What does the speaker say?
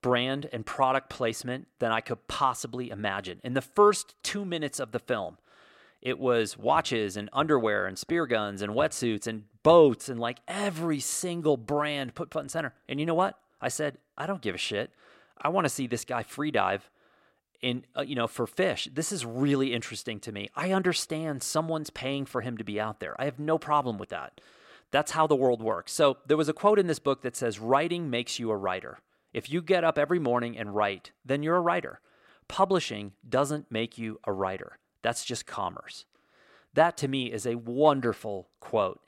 brand and product placement than I could possibly imagine. In the first two minutes of the film, it was watches and underwear and spear guns and wetsuits and boats and like every single brand put front and center and you know what i said i don't give a shit i want to see this guy free dive in uh, you know for fish this is really interesting to me i understand someone's paying for him to be out there i have no problem with that that's how the world works so there was a quote in this book that says writing makes you a writer if you get up every morning and write then you're a writer publishing doesn't make you a writer that's just commerce. That to me is a wonderful quote